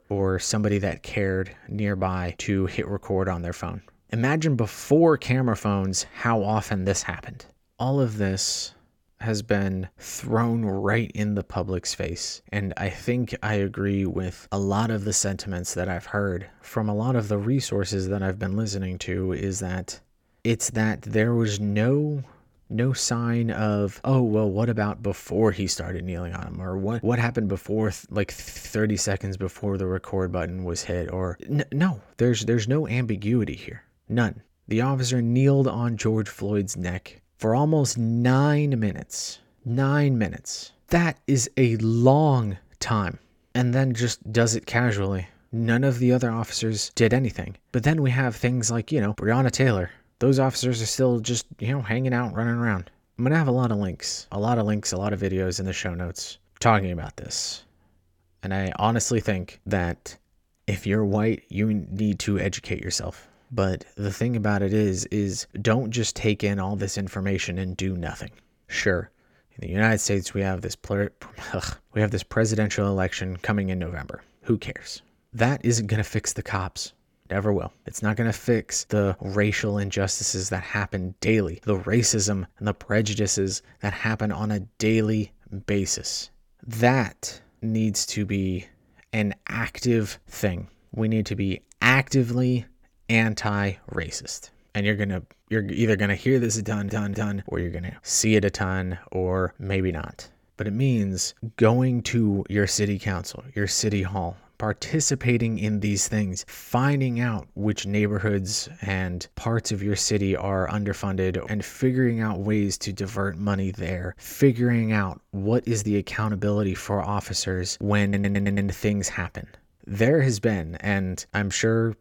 or somebody that cared nearby to hit record on their phone. Imagine before camera phones how often this happened. All of this has been thrown right in the public's face. And I think I agree with a lot of the sentiments that I've heard from a lot of the resources that I've been listening to is that it's that there was no no sign of oh well what about before he started kneeling on him or what, what happened before like 30 seconds before the record button was hit or no there's there's no ambiguity here. None. The officer kneeled on George Floyd's neck for almost nine minutes. 9 minutes. That is a long time. And then just does it casually. None of the other officers did anything. But then we have things like, you know, Brianna Taylor. Those officers are still just, you know, hanging out running around. I'm going to have a lot of links, a lot of links, a lot of videos in the show notes talking about this. And I honestly think that if you're white, you need to educate yourself. But the thing about it is is don't just take in all this information and do nothing. Sure. In the United States we have this plur- we have this presidential election coming in November. Who cares? That isn't going to fix the cops. Never it will. It's not going to fix the racial injustices that happen daily, the racism and the prejudices that happen on a daily basis. That needs to be an active thing. We need to be actively anti-racist. And you're gonna you're either gonna hear this done or you're gonna see it a ton or maybe not. But it means going to your city council, your city hall, participating in these things, finding out which neighborhoods and parts of your city are underfunded and figuring out ways to divert money there, figuring out what is the accountability for officers when things happen. There has been, and I'm sure